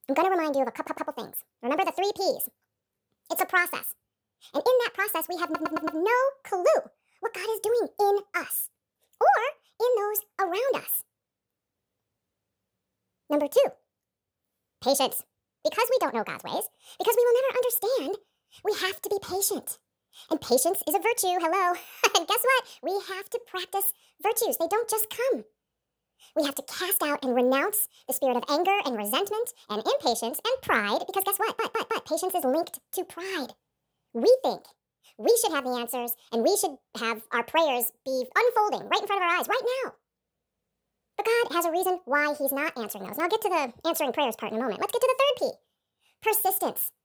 I'm going to remind you of a couple things. Remember the three Ps, it's a process. And in that process we have no clue what God is doing in us or in those around us. Number 2. Patience. Because we don't know God's ways, because we will never understand, we have to be patient. And patience is a virtue. Hello, and guess what? We have to practice virtues. They don't just come. We have to cast out and renounce the spirit of anger and resentment and impatience and pride because, guess what? Patience is linked to pride. We think we should have the answers and we should have our prayers be unfolding right in front of our eyes right now. But God has a reason why He's not answering those. And I'll get to the answering prayers part in a moment. Let's get to the third P persistence.